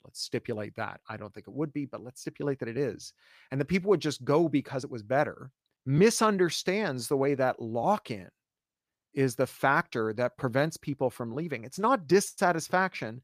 let's stipulate that i don't think it would be but let's stipulate that it is and the people would just go because it was better misunderstands the way that lock-in is the factor that prevents people from leaving? It's not dissatisfaction